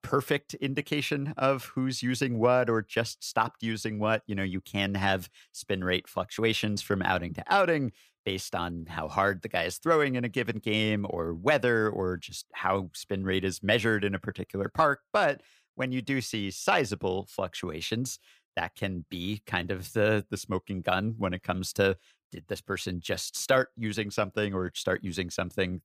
perfect indication of who's using what or just stopped using what you know you can have spin rate fluctuations from outing to outing based on how hard the guy is throwing in a given game or weather or just how spin rate is measured in a particular park but when you do see sizable fluctuations that can be kind of the the smoking gun when it comes to did this person just start using something, or start using something